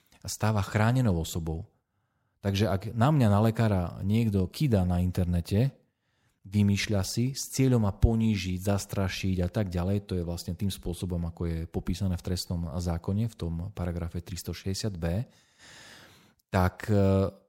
stáva chránenou osobou. Takže ak na mňa, na lekára, niekto kida na internete, vymýšľa si s cieľom ma ponížiť, zastrašiť a tak ďalej, to je vlastne tým spôsobom, ako je popísané v trestnom zákone, v tom paragrafe 360b, tak